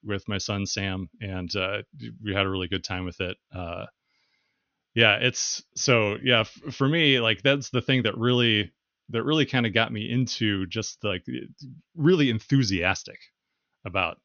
uh with my son sam and uh we had a really good time with it uh yeah it's so yeah f- for me like that's the thing that really that really kind of got me into just like really enthusiastic about